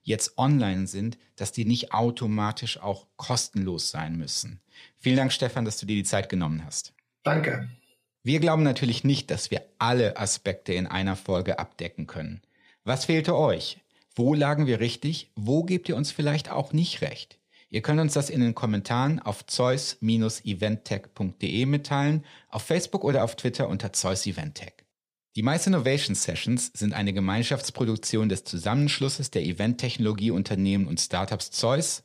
jetzt online sind, dass die nicht automatisch auch kostenlos sein müssen. Vielen Dank, Stefan, dass du dir die Zeit genommen hast. Danke. Wir glauben natürlich nicht, dass wir alle Aspekte in einer Folge abdecken können. Was fehlte euch? Wo lagen wir richtig? Wo gebt ihr uns vielleicht auch nicht recht? Ihr könnt uns das in den Kommentaren auf Zeus-Eventtech.de mitteilen, auf Facebook oder auf Twitter unter zeus Tech. Die meisten Innovation Sessions sind eine Gemeinschaftsproduktion des Zusammenschlusses der Eventtechnologieunternehmen und Startups Zeus